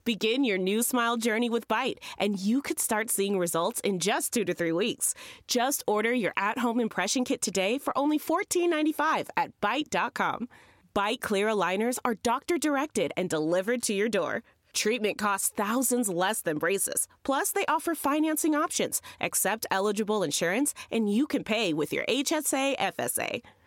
Begin your new smile journey with Byte, and you could start seeing results in just two to three weeks. Just order your at-home impression kit today for only fourteen ninety-five at Byte.com. Byte Clear Aligners are doctor-directed and delivered to your door. Treatment costs thousands less than braces. Plus, they offer financing options. Accept eligible insurance and you can pay with your HSA FSA.